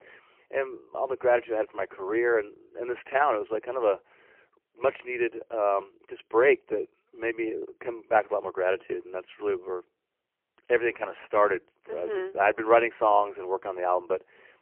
and all the gratitude I had for my career and in this town, it was like kind of a much-needed um, just break that made me come back with a lot more gratitude. And that's really where everything kind of started for mm-hmm. us. I'd been writing songs and working on the album, but